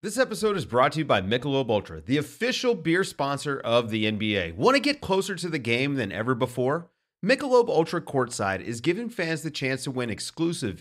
This episode is brought to you by Michelob Ultra, the official beer sponsor of the NBA. Want to get closer to the game than ever before? Michelob Ultra Courtside is giving fans the chance to win exclusive